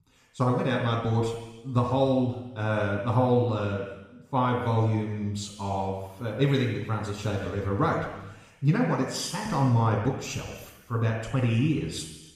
So I went out and I bought the whole, uh, the whole uh, five volumes of uh, everything that Francis Schaeffer yeah. ever wrote. Yeah. You know what? It sat on my bookshelf for about 20 years